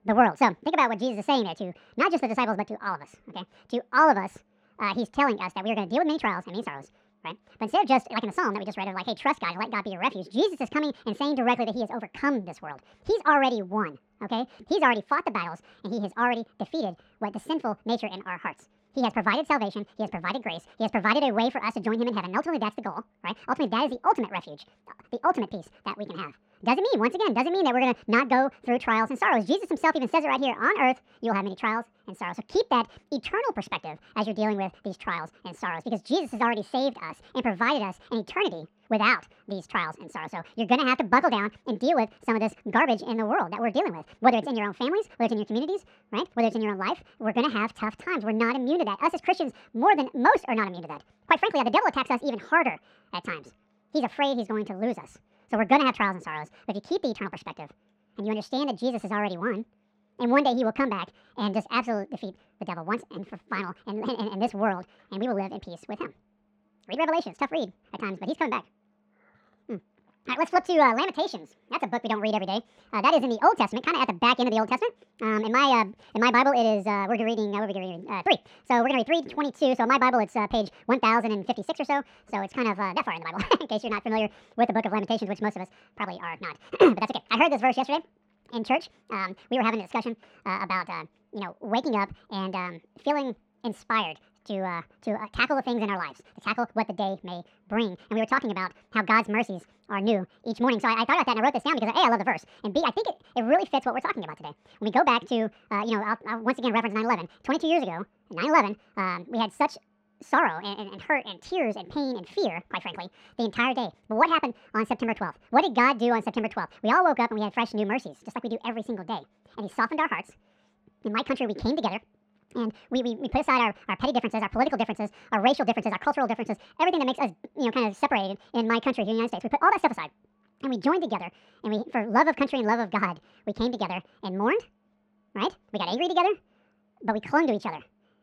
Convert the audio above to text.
the world. So, think about what Jesus is saying there to not just the disciples, but to all of us. Okay. To all of us, uh, he's telling us that we are going to deal with many trials and many sorrows right but instead of just like in the psalm that we just read of like hey trust god and let god be your refuge jesus is coming and saying directly that he has overcome this world he's already won okay he's already fought the battles and he has already defeated what the sinful nature in our hearts he has provided salvation he has provided grace he has provided a way for us to join him in heaven ultimately that's the goal right ultimately that is the ultimate refuge the ultimate peace that we can have does it mean once again doesn't mean that we're going to not go through trials and sorrows jesus himself even says it right here on earth you will have many trials and sorrows so keep that eternal perspective as you're dealing with these trials and sorrows because jesus has already saved us and provided us an eternity without these trials and sorrow so you're gonna have to buckle down and deal with some of this garbage in the world that we're dealing with whether it's in your own families whether it's in your communities right whether it's in your own life we're gonna have tough times we're not immune to that us as christians more than most are not immune to that quite frankly the devil attacks us even harder at times he's afraid he's going to lose us so we're going to have trials and sorrows but if you keep the eternal perspective and you understand that Jesus has already won and one day he will come back and just absolutely defeat the devil once and for final and in this world and we will live in peace with him. Read Revelation. it's a tough read at times, but he's coming back. Hmm. all right let's flip to uh, lamentations. that's a book we don't read every day. Uh, that is in the Old Testament, kind of at the back end of the Old Testament. Um, in my uh, in my Bible, it is, uh, we're reading, uh, what are we reading? Uh, three. So we're going to read 3 to 22. So in my Bible, it's uh, page 1056 or so. So it's kind of uh, that far in the Bible, in case you're not familiar with the Book of Lamentations, which most of us probably are not. but that's okay. I heard this verse yesterday in church. Um, we were having a discussion. Uh, about uh, you know waking up and um, feeling inspired to uh, to uh, tackle the things in our lives, to tackle what the day may bring, and we were talking about how God's mercies are new each morning. So I, I thought about that and I wrote this down because a I love the verse and b I think it it really fits what we're talking about today when we go back to. Uh, you know, I'll, I'll once again reference 9 11. 22 years ago, 9 11, um, we had such sorrow and, and, and hurt and tears and pain and fear, quite frankly, the entire day. But what happened on September 12th? What did God do on September 12th? We all woke up and we had fresh new mercies, just like we do every single day. And He softened our hearts. In my country, we came together. And we, we, we put aside our, our petty differences, our political differences, our racial differences, our cultural differences, everything that makes us, you know kind of separated in my country here in the United States, We put all that stuff aside. And we joined together. and we for love of country and love of God, we came together and mourned, right? We got angry together, but we clung to each other.